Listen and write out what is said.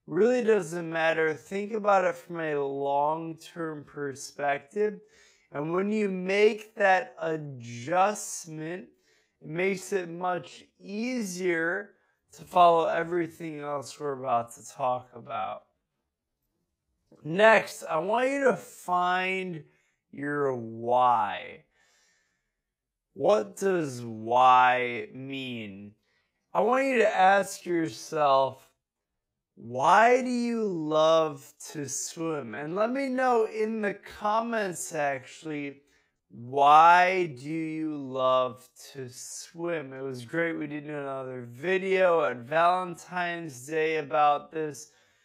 really doesn't matter think about it from a long-term perspective and when you make that adjustment it makes it much easier to follow everything else we're about to talk about next i want you to find your why what does why mean i want you to ask yourself why do you love to swim and let me know in the comments actually why do you love to swim it was great we did another video at valentine's day about this